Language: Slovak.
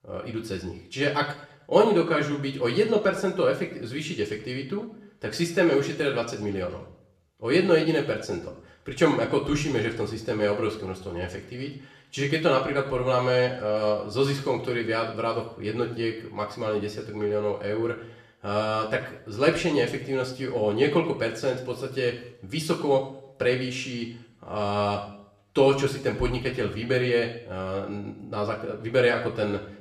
idú cez nich. Čiže ak oni dokážu byť o 1% efekt, zvýšiť efektivitu, tak v systéme už je teda 20 miliónov. O jedno jediné percento. Pričom ako tušíme, že v tom systéme je obrovské množstvo neefektivít. Čiže keď to napríklad porovnáme uh, so ziskom, ktorý je viad, v radoch jednotiek maximálne desiatok miliónov eur, uh, tak zlepšenie efektivnosti o niekoľko percent v podstate vysoko prevýši uh, to, čo si ten podnikateľ vyberie, uh, na zak- vyberie ako, ten,